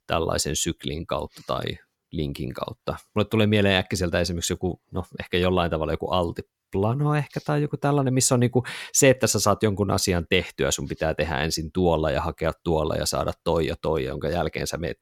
tällaisen syklin kautta tai linkin kautta. Mulle tulee mieleen äkkiseltä esimerkiksi joku, no ehkä jollain tavalla joku alti plano ehkä tai joku tällainen, missä on niin kuin se, että sä saat jonkun asian tehtyä, sun pitää tehdä ensin tuolla ja hakea tuolla ja saada toi ja toi, jonka jälkeen sä meet